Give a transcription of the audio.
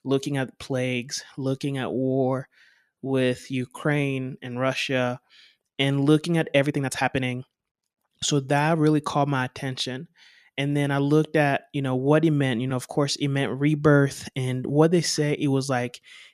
looking at plagues, looking at war with Ukraine and Russia and looking at everything that's happening. So that really caught my attention. And then I looked at, you know, what it meant. You know, of course it meant rebirth and what they say it was like